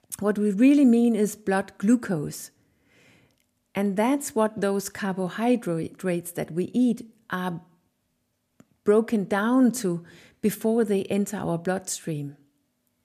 what we really mean is blood glucose and that's what those carbohydrates that we eat are broken down to before they enter our bloodstream